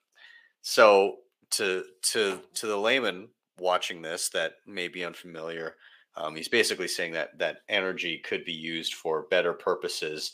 So, to to, to the layman watching this that may be unfamiliar, um, he's basically saying that that energy could be used for better purposes.